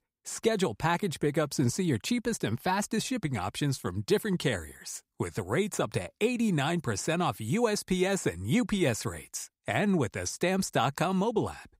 Schedule package pickups and see your cheapest and fastest shipping options from different carriers. With rates up to 89% off USPS and UPS rates. And with the Stamps.com mobile app,